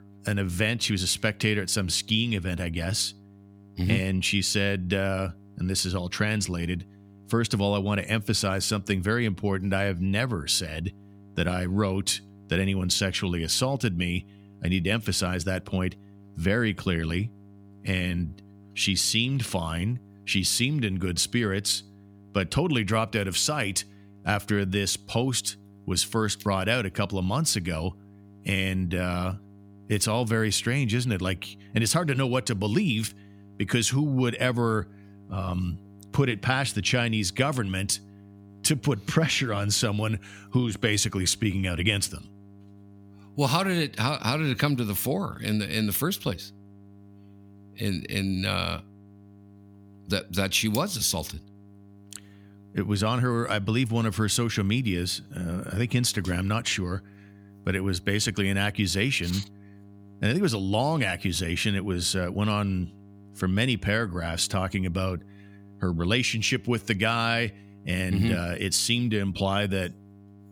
an event. She was a spectator at some skiing event, I guess. Mm-hmm. And she said, uh, and this is all translated First of all, I want to emphasize something very important. I have never said that I wrote that anyone sexually assaulted me. I need to emphasize that point very clearly. And she seemed fine. She seemed in good spirits, but totally dropped out of sight after this post was first brought out a couple of months ago. And uh it's all very strange, isn't it? Like and it's hard to know what to believe because who would ever um put it past the Chinese government to put pressure on someone who's basically speaking out against them. Well how did it how, how did it come to the fore in the in the first place? In in uh that that she was assaulted it was on her i believe one of her social medias uh, i think instagram not sure but it was basically an accusation and i think it was a long accusation it was uh, went on for many paragraphs talking about her relationship with the guy and mm-hmm. uh, it seemed to imply that